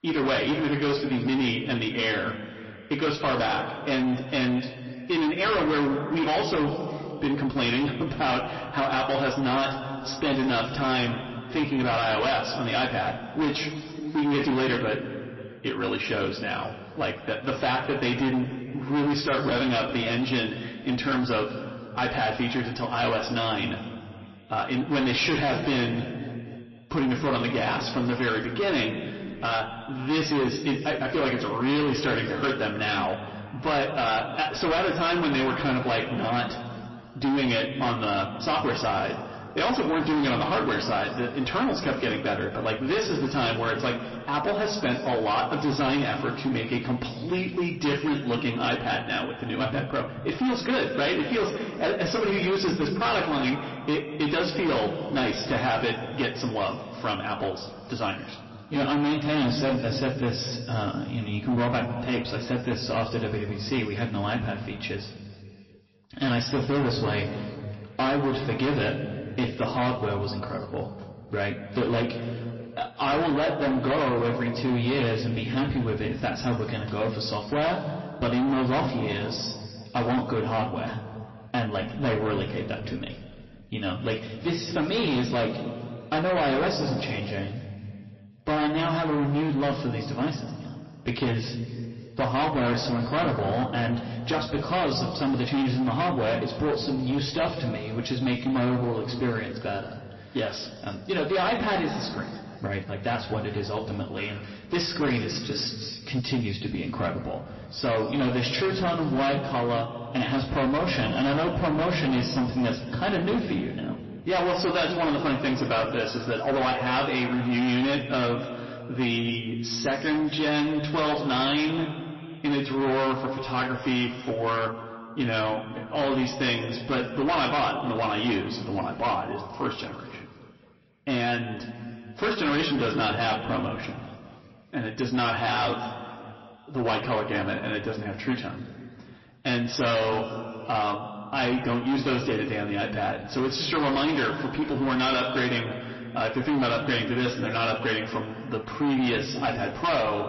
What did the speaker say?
either way even if it goes to the mini and the air it goes far back and and in an era where we've also been complaining about how apple has not spent enough time Thinking about iOS on the iPad, which we can get to later, but it really shows now. Like that, the fact that they didn't really start revving up the engine in terms of iPad features until iOS nine, uh, in when they should have been putting the foot on the gas from the very beginning. Uh, this is, it, I, I feel like, it's really starting to hurt them now. But uh, so at a time when they were kind of like not doing it on the software side. They also weren't doing it on the hardware side. The internals kept getting better, but like this is the time where it's like Apple has spent a lot of design effort to make a completely different looking iPad now with the new mm-hmm. iPad Pro. It feels good, right? It feels as, as somebody who uses this product line, it, it does feel nice to have it get some love from Apple's designers. You know, I maintain. I said I said this. Uh, you know, you can roll back the tapes. I said this after WWDC. We had no iPad features, and I still feel this way. I would forgive it. If the hardware was incredible, right? That, like, I will let them go every two years and be happy with it if that's how we're going to go for software. But in those off years, I want good hardware. And, like, they really gave that to me. You know, like, this for me is like, I know iOS isn't changing, but I now have a renewed love for these devices again because. The hardware is so incredible, and just because of some of the changes in the hardware, it's brought some new stuff to me, which is making my overall experience better. Yes, um, you know the iPad is the screen, right? Like that's what it is ultimately, and this screen is just continues to be incredible. So you know this true tone and wide color, and it has ProMotion, and I know ProMotion is something that's kind of new for you now. Yeah, well, so that's one of the funny things about this is that although I have a review unit of the second gen twelve nine in a drawer for photography, for, you know, all of these things. But the one I bought and the one I use is the one I bought is a first generation. And first generation does not have ProMotion and it does not have the white color gamut and it doesn't have True Tone. And so um, I don't use those day to day on the iPad. So it's just a reminder for people who are not upgrading. Uh, if they're thinking about upgrading to this and they're not upgrading from the previous iPad Pro,